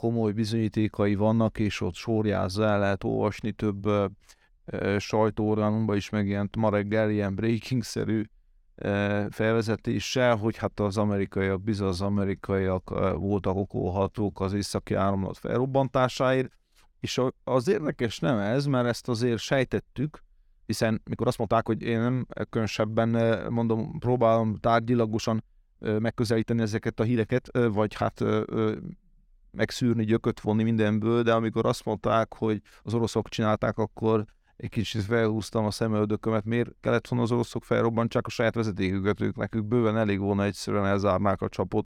bizonyítékai vannak, és ott el, lehet olvasni több eh, sajtóorganomba is, megjelent ma reggel, ilyen breaking-szerű felvezetéssel, hogy hát az amerikaiak, bizony az amerikaiak voltak okolhatók az északi áramlat felrobbantásáért. És az érdekes nem ez, mert ezt azért sejtettük, hiszen mikor azt mondták, hogy én nem könsebben mondom, próbálom tárgyilagosan megközelíteni ezeket a híreket, vagy hát megszűrni, gyököt vonni mindenből, de amikor azt mondták, hogy az oroszok csinálták, akkor egy kicsit felhúztam a szemöldökömet, miért kellett volna az oroszok felrobbantsák a saját vezetéküket, ők nekik bőven elég volna egyszerűen elzárnák a